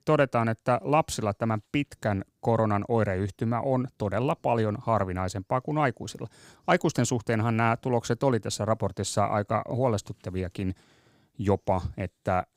todetaan, että lapsilla tämän pitkän koronan oireyhtymä on todella paljon harvinaisempaa kuin aikuisilla. Aikuisten suhteenhan nämä tulokset oli tässä raportissa aika huolestuttaviakin, jopa että